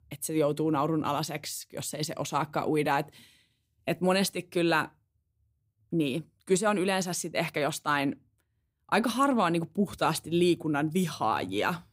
se joutuu naurun alaseksi, jos ei se osaakaan uida. Et, et monesti kyllä, niin, kyse on yleensä sitten ehkä jostain aika harvaa niin kuin puhtaasti liikunnan vihaajia,